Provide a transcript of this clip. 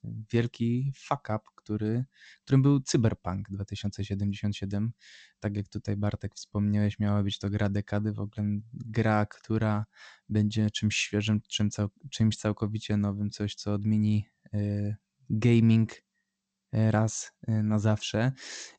wielki fuck up, który, którym był Cyberpunk 2077, tak jak tutaj Bartek wspomniałeś, miała być to gra dekady, w ogóle gra, która będzie czymś świeżym, czym cał, czymś całkowicie nowym, coś co odmieni y, gaming raz na zawsze